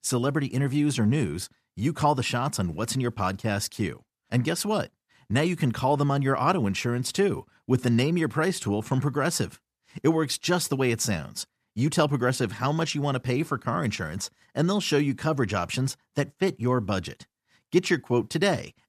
celebrity interviews or news, you call the shots on what's in your podcast queue. And guess what? Now you can call them on your auto insurance too with the Name Your Price tool from Progressive. It works just the way it sounds. You tell Progressive how much you want to pay for car insurance, and they'll show you coverage options that fit your budget. Get your quote today